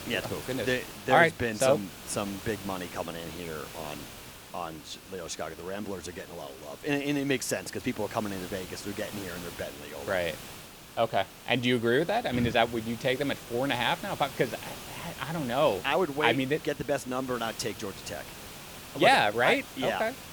yeah, it's oh, moved. There, there's right, been so? some some big money coming in here on on Leo Chicago. The Ramblers are getting a lot of love, and, and it makes sense because people are coming into Vegas. They're getting here and they're betting Leo right? Okay. And do you agree with that? I mean, is that would you take them at four and a half now? Because I, I don't know. I would wait. I mean, get it, the best number, and I'd take Georgia Tech. Yeah. Them. Right. I, yeah.